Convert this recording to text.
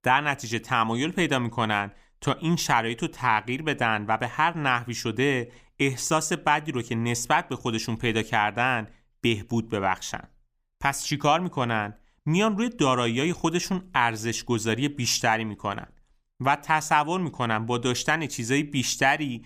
در نتیجه تمایل پیدا میکنن تا این شرایط رو تغییر بدن و به هر نحوی شده احساس بدی رو که نسبت به خودشون پیدا کردن بهبود ببخشن. پس چیکار میکنن؟ میان روی دارایی های خودشون ارزشگذاری بیشتری میکنن و تصور میکنن با داشتن چیزای بیشتری